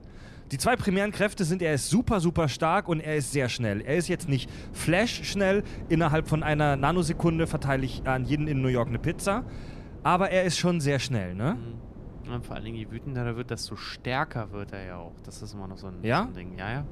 Die zwei primären Kräfte sind, er ist super, super stark und er ist sehr schnell. Er ist jetzt nicht flash-schnell, innerhalb von einer Nanosekunde verteile ich an jeden in New York eine Pizza. Aber er ist schon sehr schnell, ne? Mhm. Und vor allen Dingen, je wütender er wird, desto stärker wird er ja auch. Das ist immer noch so ein ja? Ding. ja.